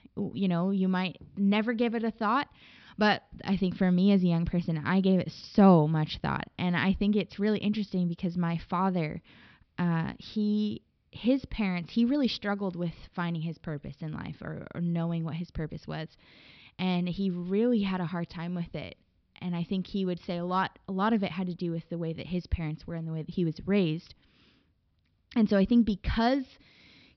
you know you might never give it a thought but i think for me as a young person i gave it so much thought and i think it's really interesting because my father uh, he his parents he really struggled with finding his purpose in life or, or knowing what his purpose was and he really had a hard time with it and i think he would say a lot a lot of it had to do with the way that his parents were and the way that he was raised and so I think because